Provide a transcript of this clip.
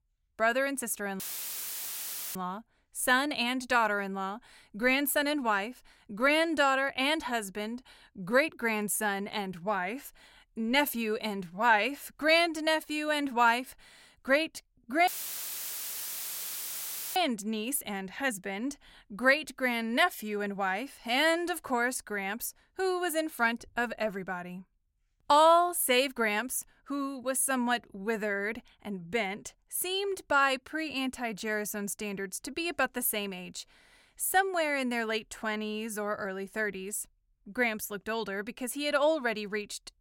Brother and sister in law, son and daughter in law, grandson and wife, granddaughter and husband, great grandson and wife, nephew and wife, grandnephew and wife, great grandniece and husband, great grandnephew and wife, and of course, Gramps, who was in front of everybody. All save Gramps, who was somewhat withered and bent, seemed by pre anti gerasone standards to be about the same age, somewhere in their late twenties or early thirties. Gramps looked older because he had already reached